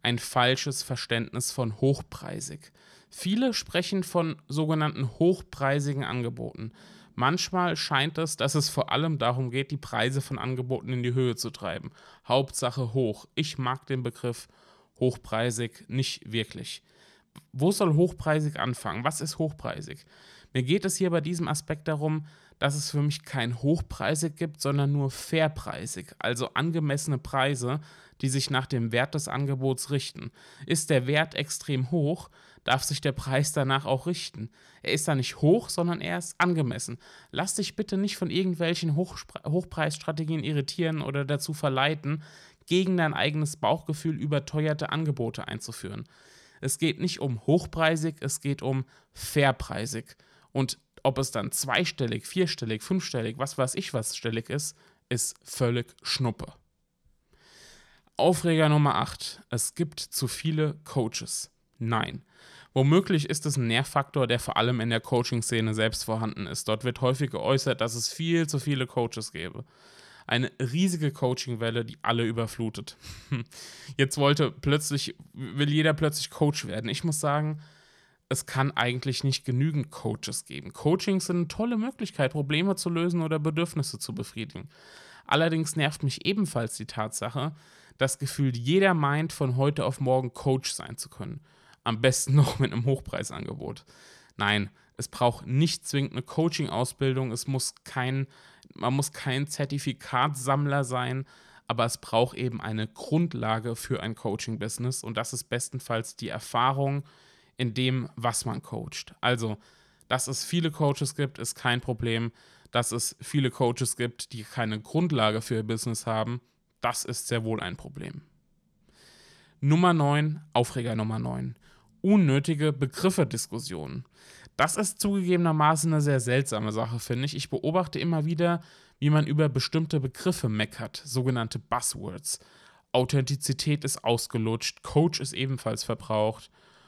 Ein falsches Verständnis von hochpreisig. Viele sprechen von sogenannten hochpreisigen Angeboten. Manchmal scheint es, dass es vor allem darum geht, die Preise von Angeboten in die Höhe zu treiben. Hauptsache hoch. Ich mag den Begriff hochpreisig nicht wirklich. Wo soll hochpreisig anfangen? Was ist hochpreisig? Mir geht es hier bei diesem Aspekt darum, dass es für mich kein hochpreisig gibt, sondern nur fairpreisig. Also angemessene Preise, die sich nach dem Wert des Angebots richten. Ist der Wert extrem hoch, darf sich der Preis danach auch richten. Er ist da nicht hoch, sondern er ist angemessen. Lass dich bitte nicht von irgendwelchen Hochpreisstrategien irritieren oder dazu verleiten, gegen dein eigenes Bauchgefühl überteuerte Angebote einzuführen. Es geht nicht um hochpreisig, es geht um fairpreisig. Und ob es dann zweistellig, vierstellig, fünfstellig, was weiß ich was stellig ist, ist völlig Schnuppe. Aufreger Nummer 8: Es gibt zu viele Coaches. Nein. Womöglich ist es ein Nährfaktor, der vor allem in der Coaching-Szene selbst vorhanden ist. Dort wird häufig geäußert, dass es viel zu viele Coaches gäbe eine riesige Coaching Welle, die alle überflutet. Jetzt wollte plötzlich will jeder plötzlich Coach werden. Ich muss sagen, es kann eigentlich nicht genügend Coaches geben. Coachings sind eine tolle Möglichkeit Probleme zu lösen oder Bedürfnisse zu befriedigen. Allerdings nervt mich ebenfalls die Tatsache, dass gefühlt jeder meint, von heute auf morgen Coach sein zu können, am besten noch mit einem Hochpreisangebot. Nein, es braucht nicht zwingend eine Coaching Ausbildung, es muss kein man muss kein Zertifikatsammler sein, aber es braucht eben eine Grundlage für ein Coaching-Business. Und das ist bestenfalls die Erfahrung in dem, was man coacht. Also, dass es viele Coaches gibt, ist kein Problem. Dass es viele Coaches gibt, die keine Grundlage für ihr Business haben, das ist sehr wohl ein Problem. Nummer 9, Aufreger Nummer 9. Unnötige begriffe das ist zugegebenermaßen eine sehr seltsame Sache, finde ich. Ich beobachte immer wieder, wie man über bestimmte Begriffe meckert, sogenannte Buzzwords. Authentizität ist ausgelutscht, Coach ist ebenfalls verbraucht